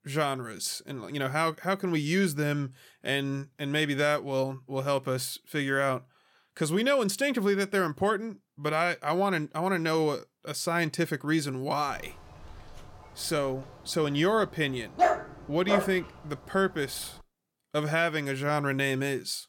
genres and you know how, how can we use them and and maybe that will will help us figure out cause we know instinctively that they're important but i i want to i want to know a, a scientific reason why so so in your opinion what do you think the purpose of having a genre name is